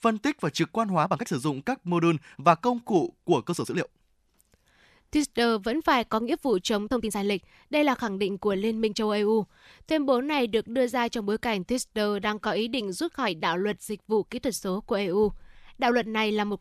phân tích và trực quan hóa bằng cách sử dụng các mô đun và công cụ của cơ sở dữ liệu. Twitter vẫn phải có nghĩa vụ chống thông tin sai lệch. Đây là khẳng định của Liên minh châu Âu. Tuyên bố này được đưa ra trong bối cảnh Twitter đang có ý định rút khỏi đạo luật dịch vụ kỹ thuật số của EU. Đạo luật này là một